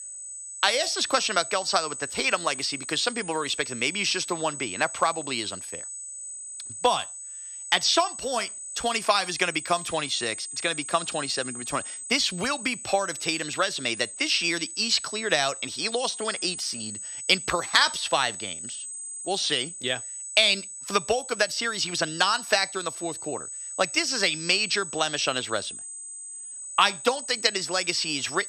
I asked this question about Geltzila with the Tatum legacy because some people are expecting maybe he's just a one B, and that probably is unfair. But at some point, twenty five is going to become twenty six. It's going to become 27. It's gonna be 20. This will be part of Tatum's resume that this year the East cleared out and he lost to an eight seed in perhaps five games. We'll see. Yeah. And for the bulk of that series, he was a non-factor in the fourth quarter. Like, this is a major blemish on his resume. I don't think that his legacy is